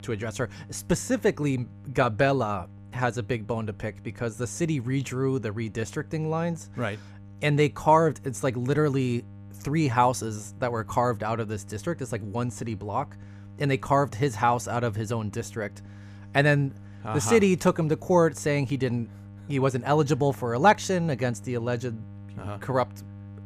to address her specifically gabella has a big bone to pick because the city redrew the redistricting lines right and they carved it's like literally three houses that were carved out of this district it's like one city block and they carved his house out of his own district and then the uh-huh. city took him to court, saying he didn't—he wasn't eligible for election against the alleged uh-huh. corrupt